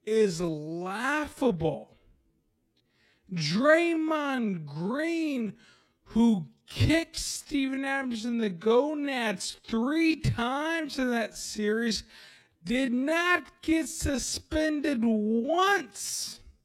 is laughable. Draymond Green, who kicked Steven Adams in the go three times in that series, did not get suspended once.